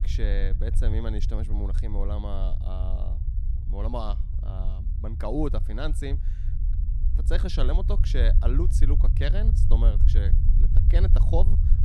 כשבעצם, אם אני אשתמש במונחים מעולם, ה... מעולם הבנקאות, הפיננסים, אתה צריך לשלם אותו כשעלות סילוק הקרן, זאת אומרת, כשלתקן את החוב